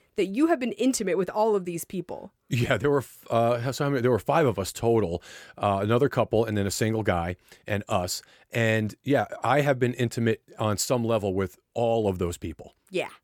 that you have been intimate with all of these people. Yeah there were uh, there were five of us total uh, another couple and then a single guy and us. And yeah, I have been intimate on some level with all of those people. Yeah.